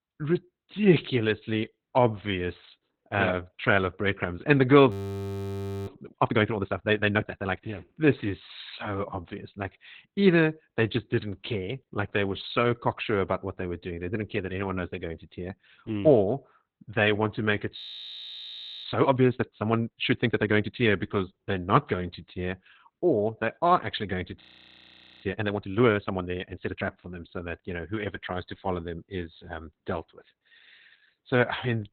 ridiculously obvious uh, yeah. trail of breadcrumbs, and the girls, after going through all this stuff, they they note that they're like, "Yeah, this is so obvious." Like, either they just didn't care, like they were so cocksure about what they were doing, they didn't care that anyone knows they're going to tear, mm. or they want to make it so obvious that someone should think that they're going to tear because they're not going to tear or they are actually going to tear and they want to lure someone there and set a trap for them so that you know whoever tries to follow them is um, dealt with so i mean